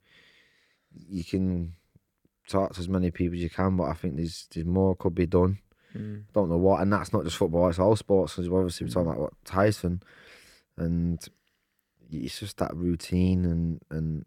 you can talk to as many people as you can, but I think there's, there's more that could be done. Mm. Don't know what, and that's not just football; it's all sports. because obviously we're mm. talking about what, Tyson, and it's just that routine and and